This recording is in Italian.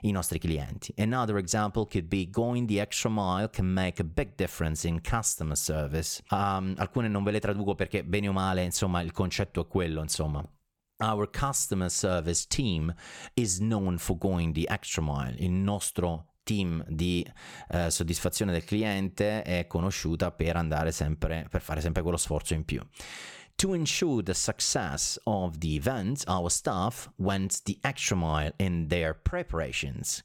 i nostri clienti another example could be going the extra mile can make a big difference in customer service um, alcune non ve le traduco perché bene o male insomma il concetto è quello insomma our customer service team is known for going the extra mile il nostro team di eh, soddisfazione del cliente è conosciuta per andare sempre, per fare sempre quello sforzo in più To ensure the success of the event, our staff went the extra mile in their preparations.